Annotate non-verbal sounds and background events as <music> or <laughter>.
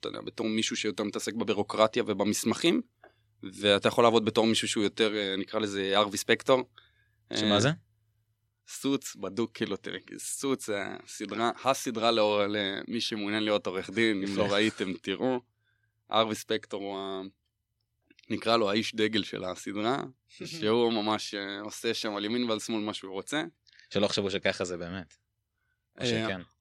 בתור מישהו שיותר מתעסק בבירוקרטיה ובמסמכים ואתה יכול לעבוד בתור מישהו שהוא יותר נקרא לזה ארווי ספקטור. שמה זה? סוץ בדו קילוטקס, סוץ סדרה, הסדרה הסדרה למי לא, שמעוניין להיות עורך דין, <laughs> אם לא <laughs> ראיתם תראו, ארווי ספקטור הוא נקרא לו האיש דגל של הסדרה, <laughs> שהוא ממש עושה שם על ימין ועל שמאל מה שהוא רוצה. שלא חשבו שככה זה באמת, <laughs> שכן.